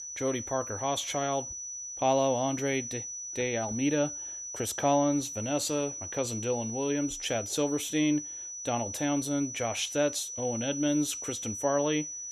Jody Parker-Hoschild, Paulo Andre de, de Almeida, Chris Collins, Vanessa, my cousin Dylan Williams, Chad Silverstein, Donald Townsend, Josh Setz, Owen Edmonds, Kristen Farley,